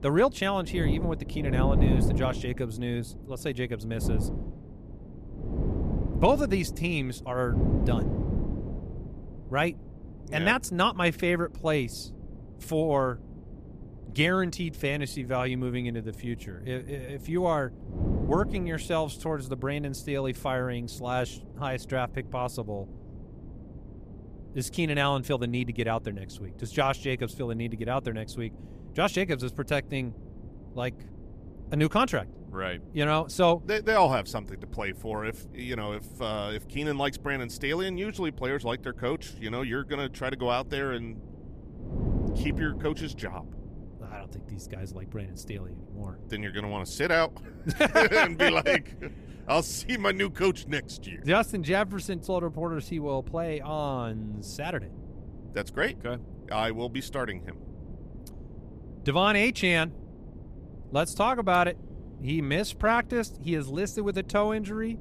The real challenge here, even with the Keenan Allen news, the Josh Jacobs news, let's say Jacobs misses, both of these teams are done, right? Yeah. And that's not my favorite place for guaranteed fantasy value moving into the future. If, if you are working yourselves towards the Brandon Staley firing slash highest draft pick possible, does Keenan Allen feel the need to get out there next week? Does Josh Jacobs feel the need to get out there next week? Josh Jacobs is protecting like a new contract. Right. You know, so they they all have something to play for. If you know, if uh if Keenan likes Brandon Staley, and usually players like their coach, you know, you're gonna try to go out there and keep your coach's job. I don't think these guys like Brandon Staley anymore. Then you're gonna want to sit out and be like, I'll see my new coach next year. Justin Jefferson told reporters he will play on Saturday. That's great. Okay. I will be starting him devon achan let's talk about it he mispracticed he is listed with a toe injury